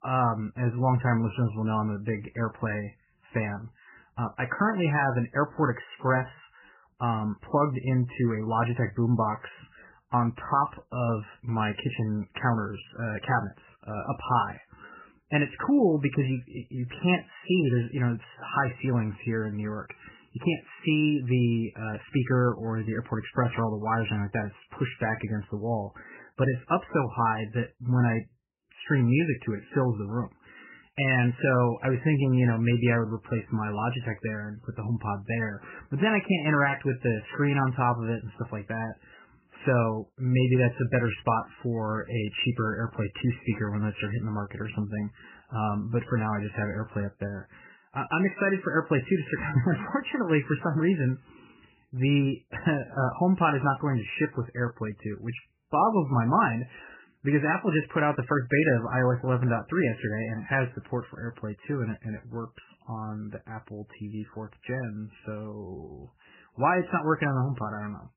um, as longtime listeners will know, I'm a big AirPlay fan. Uh, I currently have an Airport Express um, plugged into a Logitech boombox. On top of my kitchen counters, uh, cabinets uh, up high, and it's cool because you you can't see. There's you know it's high ceilings here in New York. You can't see the uh, speaker or the Airport Express or all the wires or anything like that. It's pushed back against the wall, but it's up so high that when I stream music to it, it fills the room. And so I was thinking, you know, maybe I would replace my Logitech there and put the HomePod there, but then I can't interact with the screen on top of it and stuff like that. So maybe that's a better spot for a cheaper AirPlay two speaker when those start hitting the market or something. Um, but for now, I just have AirPlay up there. Uh, I'm excited for AirPlay two to start coming. Unfortunately, for some reason, the uh, HomePod is not going to ship with AirPlay two, which boggles my mind because Apple just put out the first beta of iOS eleven point three yesterday, and it has support for AirPlay two, and it, and it works on the Apple TV fourth gen. So why it's not working on the HomePod? I don't know.